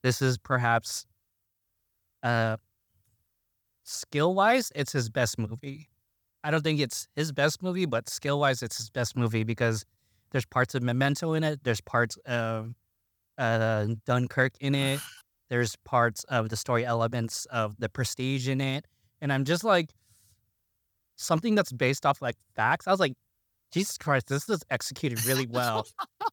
this is perhaps, uh, skill wise, it's his best movie. I don't think it's his best movie, but skill wise, it's his best movie because. There's parts of Memento in it. There's parts of uh, Dunkirk in it. There's parts of the story elements of The Prestige in it. And I'm just like something that's based off like facts. I was like, Jesus Christ, this is executed really well.